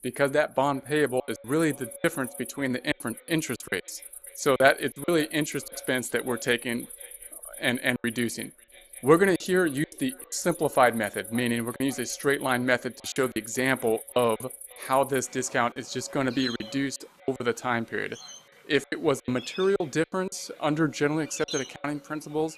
because that bond payable is really the difference between the interest rates. so that it's really interest expense that we're taking and, and reducing. we're going to here use the simplified method, meaning we're going to use a straight-line method to show the example of how this discount is just going to be reduced over the time period. if it was a material difference under generally accepted accounting principles,